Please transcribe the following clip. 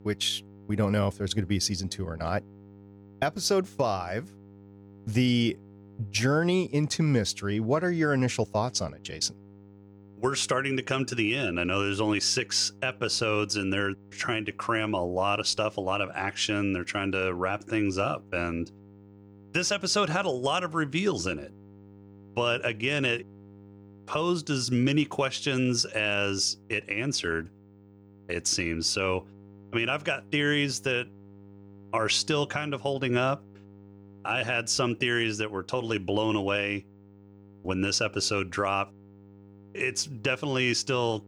which we don't know if there's going to be a season 2 or not. Episode 5, The Journey into Mystery. What are your initial thoughts on it, Jason? We're starting to come to the end. I know there's only six episodes and they're trying to cram a lot of stuff, a lot of action. They're trying to wrap things up. And this episode had a lot of reveals in it. But again, it posed as many questions as it answered, it seems. So, I mean, I've got theories that are still kind of holding up. I had some theories that were totally blown away when this episode dropped it's definitely still